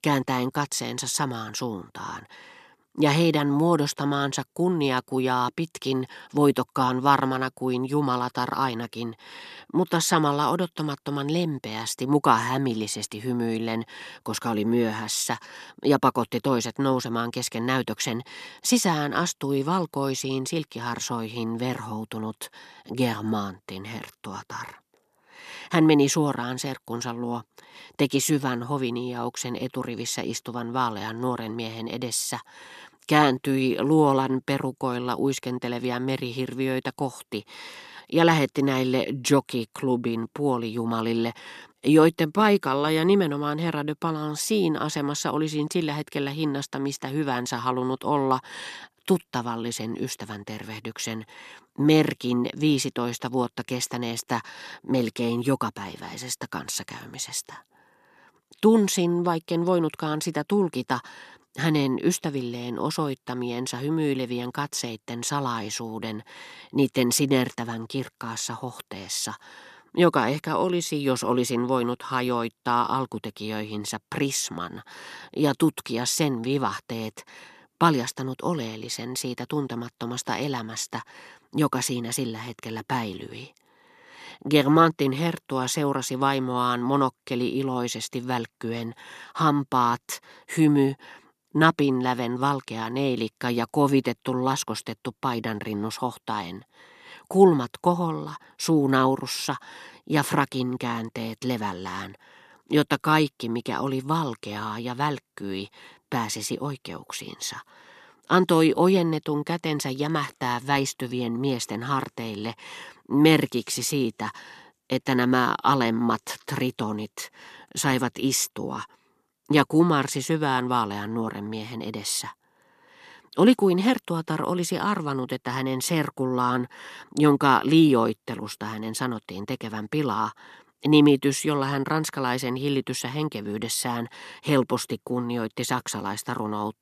kääntäen katseensa samaan suuntaan ja heidän muodostamaansa kunniakujaa pitkin voitokkaan varmana kuin jumalatar ainakin, mutta samalla odottamattoman lempeästi muka hämillisesti hymyillen, koska oli myöhässä ja pakotti toiset nousemaan kesken näytöksen, sisään astui valkoisiin silkkiharsoihin verhoutunut Germantin herttuatar. Hän meni suoraan serkkunsa luo, teki syvän hovinijauksen eturivissä istuvan vaalean nuoren miehen edessä, kääntyi luolan perukoilla uiskenteleviä merihirviöitä kohti ja lähetti näille jokiklubin puolijumalille, joiden paikalla ja nimenomaan Herra de Palansiin asemassa olisin sillä hetkellä hinnasta, mistä hyvänsä halunnut olla tuttavallisen ystävän tervehdyksen, merkin 15 vuotta kestäneestä melkein jokapäiväisestä kanssakäymisestä. Tunsin, vaikken voinutkaan sitä tulkita, hänen ystävilleen osoittamiensa hymyilevien katseiden salaisuuden, niiden sinertävän kirkkaassa hohteessa, joka ehkä olisi, jos olisin voinut hajoittaa alkutekijöihinsä prisman ja tutkia sen vivahteet, paljastanut oleellisen siitä tuntemattomasta elämästä, joka siinä sillä hetkellä päilyi. Germantin herttua seurasi vaimoaan monokkeli iloisesti välkkyen, hampaat, hymy, napinläven valkea neilikka ja kovitettu laskostettu paidan rinnus hohtaen. Kulmat koholla, suunaurussa ja frakin käänteet levällään jotta kaikki, mikä oli valkeaa ja välkkyi, pääsisi oikeuksiinsa. Antoi ojennetun kätensä jämähtää väistyvien miesten harteille merkiksi siitä, että nämä alemmat tritonit saivat istua ja kumarsi syvään vaalean nuoren miehen edessä. Oli kuin Hertuatar olisi arvannut, että hänen serkullaan, jonka liioittelusta hänen sanottiin tekevän pilaa, nimitys, jolla hän ranskalaisen hillityssä henkevyydessään helposti kunnioitti saksalaista